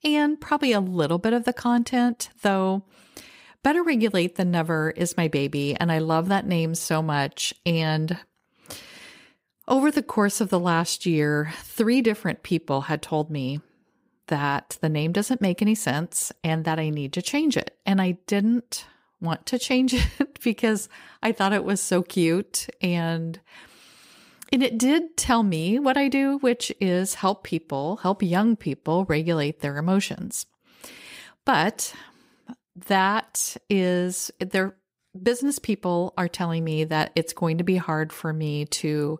and probably a little bit of the content, though Better Regulate Than Never is my baby and I love that name so much and over the course of the last year, three different people had told me that the name doesn't make any sense and that I need to change it. And I didn't want to change it because I thought it was so cute and and it did tell me what I do, which is help people, help young people regulate their emotions. But that is there Business people are telling me that it's going to be hard for me to